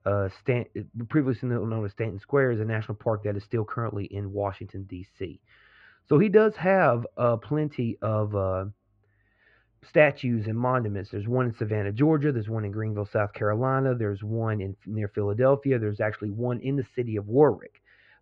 uh, Sta- previously known as Staten Square is a national park that is still currently in Washington DC so he does have uh, plenty of uh, statues and monuments there's one in Savannah Georgia there's one in Greenville South Carolina there's one in near Philadelphia there's actually one in the city of Warwick